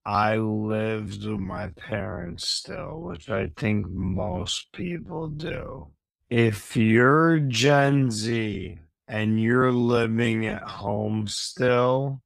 i lived with my parents still which i think most people do if you're a gen z and you're living at home still